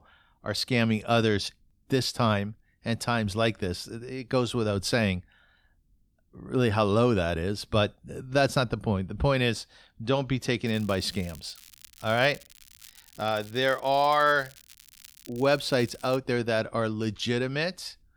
are scamming others this time and times like this. It goes without saying, really, how low that is. But that's not the point. The point is, don't be taken in by scams. All right. Uh, there are. Websites out there that are legitimate, uh,